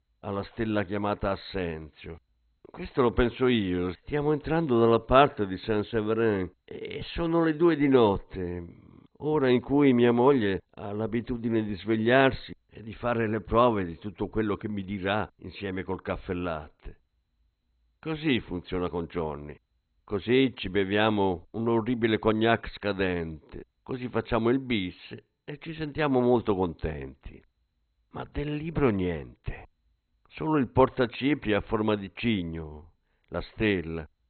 alla stella chiamata Assenzio. Questo lo penso io. Stiamo entrando dalla parte di Saint-Séverin e sono le due di notte, ora in cui mia moglie ha l'abitudine di svegliarsi. E di fare le prove di tutto quello che mi dirà insieme col caffè latte. Così funziona con Johnny. Così ci beviamo un orribile cognac scadente, così facciamo il bis e ci sentiamo molto contenti. Ma del libro niente, solo il portacipri a forma di cigno, la stella,